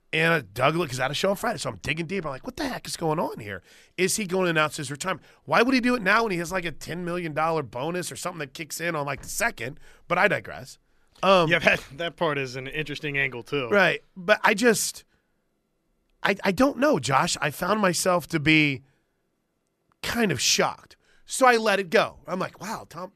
and Doug. Look, is out of show on Friday, so I'm digging deep. I'm like, what the heck is going on here? Is he going to announce his retirement? Why would he do it now when he has like a ten million dollar bonus or something that kicks in on like the second? But I digress. Um Yeah, that, that part is an interesting angle too, right? But I just. I, I don't know josh i found myself to be kind of shocked so i let it go i'm like wow tom,